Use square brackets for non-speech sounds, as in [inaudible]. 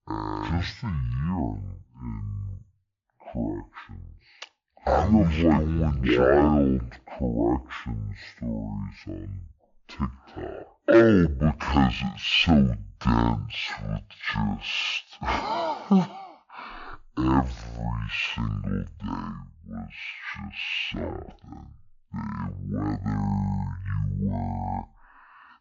and just a year in, in corrections I you have was like going wild job. correction stories on tiktok oh because it's so dense with just [laughs] every single day was just something yeah. whether you were